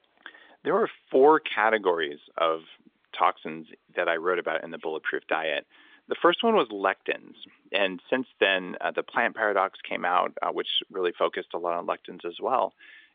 There are four categories of toxins that I wrote about in the Bulletproof Diet. The first one was lectins. And since then, uh, the Plant Paradox came out, uh, which really focused a lot on lectins as well.